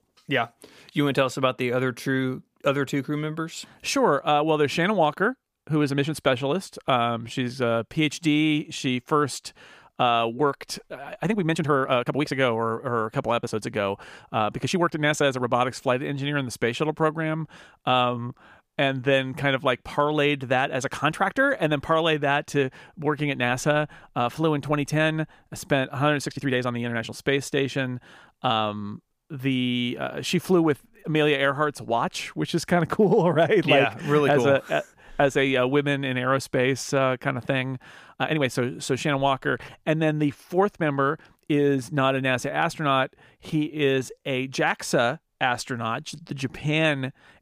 Yeah. You want to tell us about the other true. Other two crew members. Sure. Uh, well, there's Shannon Walker, who is a mission specialist. Um, she's a PhD. She first uh, worked. I think we mentioned her a couple weeks ago or, or a couple episodes ago uh, because she worked at NASA as a robotics flight engineer in the space shuttle program, um, and then kind of like parlayed that as a contractor, and then parlayed that to working at NASA. Uh, flew in 2010. Spent 163 days on the International Space Station. Um, the uh, she flew with. Amelia Earhart's watch, which is kind of cool, right? Like, yeah, really cool as a as a, uh, women in aerospace uh, kind of thing. Uh, anyway, so so Shannon Walker, and then the fourth member is not a NASA astronaut; he is a JAXA astronaut, the Japan